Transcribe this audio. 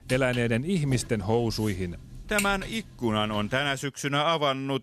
eläneiden ihmisten housuihin. Tämän ikkunan on tänä syksynä